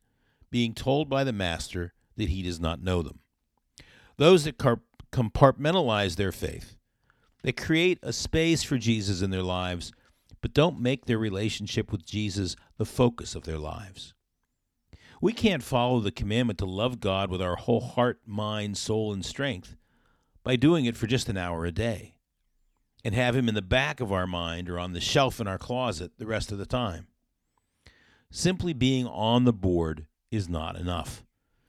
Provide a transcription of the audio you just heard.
being told by the master that he does not know them those that car- compartmentalize their faith they create a space for Jesus in their lives but don't make their relationship with Jesus the focus of their lives we can't follow the commandment to love God with our whole heart, mind, soul, and strength by doing it for just an hour a day and have Him in the back of our mind or on the shelf in our closet the rest of the time. Simply being on the board is not enough